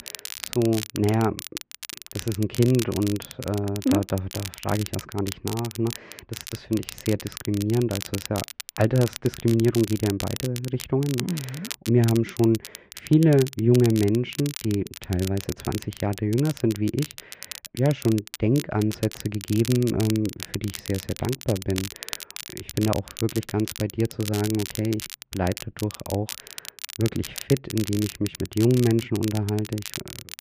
so, naja, das ist ein Kind und äh, da, hm. da, da, da frage ich erst gar nicht nach. Ne? Das, das finde ich sehr diskriminierend. Also ist ja, Altersdiskriminierung geht ja in beide Richtungen. Ne? Mhm. Und wir haben schon viele junge Menschen, die teilweise 20 Jahre jünger sind wie ich. Ja, schon Denkansätze gegeben, für die ich sehr, sehr dankbar bin. Ich bin da auch wirklich ganz bei dir zu sagen, okay, ich bleibe dadurch auch wirklich fit, indem ich mich mit jungen Menschen unterhalte. Ich